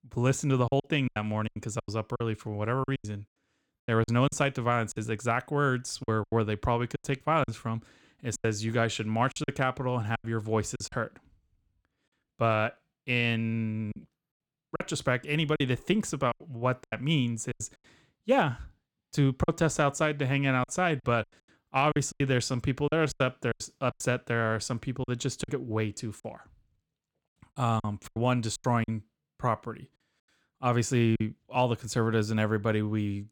listened to the whole thing that morning because i was up early for whatever reason there was no incite to violence his exact words were where they probably could take violence from it says you guys should march to the capitol and have your voices heard but in Retrospect, anybody that thinks about what that means is, yeah, to protest outside, to hang out outside. But obviously, there's some people that are upset. There's upset. There are some people that just took it way too far. Um, for one, destroying property. Obviously, all the conservatives and everybody we